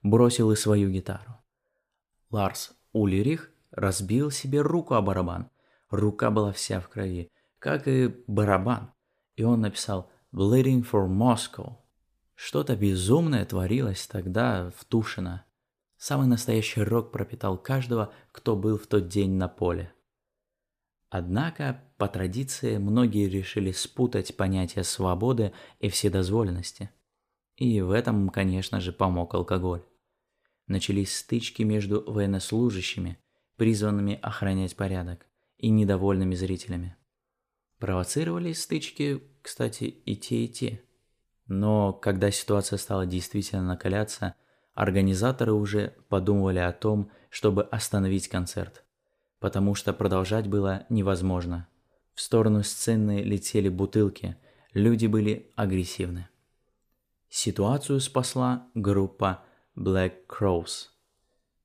бросил и свою гитару. Ларс Улерих – разбил себе руку о барабан. Рука была вся в крови, как и барабан. И он написал «Bleeding for Moscow». Что-то безумное творилось тогда в Тушино. Самый настоящий рок пропитал каждого, кто был в тот день на поле. Однако, по традиции, многие решили спутать понятие свободы и вседозволенности. И в этом, конечно же, помог алкоголь. Начались стычки между военнослужащими, призванными охранять порядок, и недовольными зрителями. Провоцировали стычки, кстати, и те, и те. Но когда ситуация стала действительно накаляться, организаторы уже подумывали о том, чтобы остановить концерт, потому что продолжать было невозможно. В сторону сцены летели бутылки, люди были агрессивны. Ситуацию спасла группа Black Crows.